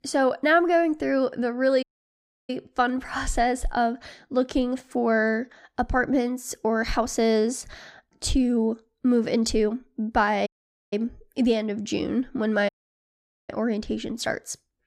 So, now I'm going through the really fun process of looking for apartments or houses to move into by the end of June when my orientation starts.